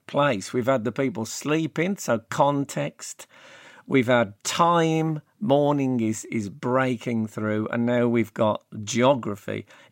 place. we've had the people sleeping, so context. we've had time. morning is, is breaking through. and now we've got geography.